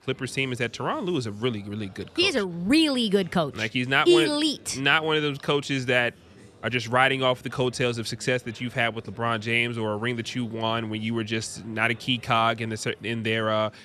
team is that Teron Lou is a really, really good coach. He's a really good coach. Like he's not elite. One, not one of those coaches that are just riding off the coattails of success that you've had with LeBron James or a ring that you won when you were just not a key cog in, the, in their uh,